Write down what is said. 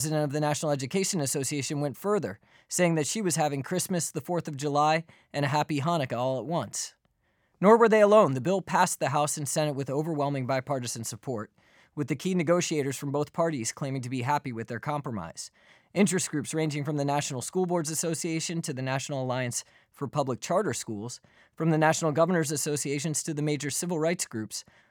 of the National Education Association, went further, saying that she was having Christmas the 4th of July and a happy Hanukkah all at once. Nor were they alone. The bill passed the House and Senate with overwhelming bipartisan support. With the key negotiators from both parties claiming to be happy with their compromise. Interest groups ranging from the National School Boards Association to the National Alliance for Public Charter Schools, from the National Governors Associations to the major civil rights groups,